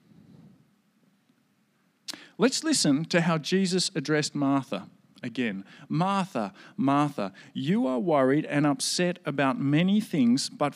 Let's listen to how Jesus addressed Martha again. Martha, Martha, you are worried and upset about many things, but